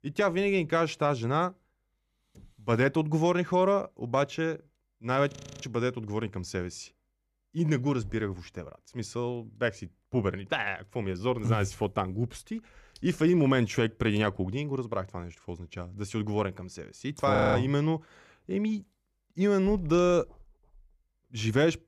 И тя винаги ни каже, тази жена, бъдете отговорни хора, обаче най-вече бъдете отговорни към себе си. И не го разбирах въобще, брат. В смисъл, бях си пуберни. Да, какво ми е зор, не знам си какво там глупости. И в един момент човек преди няколко години го разбрах това нещо, какво означава. Да си отговорен към себе си. И това а. е именно, е ми, именно да живееш